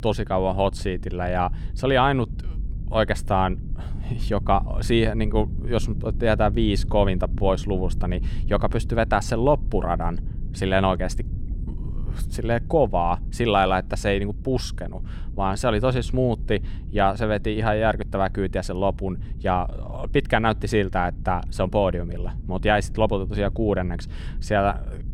tosi kauan hot seatillä, ja se oli ainut oikeastaan, joka siihen, niin kun, jos jätetään viisi kovinta pois luvusta, niin joka pystyi vetämään sen loppuradan silleen oikeasti silleen kovaa sillä lailla, että se ei niinku puskenut, vaan se oli tosi smoothi ja se veti ihan järkyttävää kyytiä sen lopun ja pitkään näytti siltä, että se on podiumilla, mutta jäi sitten lopulta tosiaan kuudenneksi. Siellä